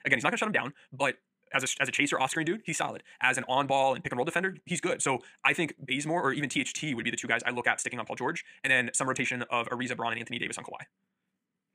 Again, he's not going to shut him down, but as a as a chaser off-screen dude, he's solid. As an on-ball and pick-and-roll defender, he's good. So. I think Bazemore or even Tht would be the two guys I look at sticking on Paul George, and then some rotation of Ariza, Braun, and Anthony Davis on Kawhi.